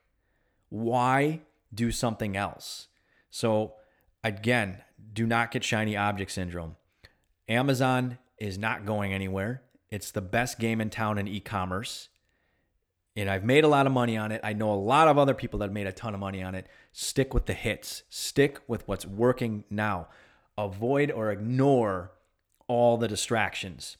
Why do something else? So, again, do not get shiny object syndrome. Amazon is not going anywhere. It's the best game in town in e-commerce and i've made a lot of money on it i know a lot of other people that have made a ton of money on it stick with the hits stick with what's working now avoid or ignore all the distractions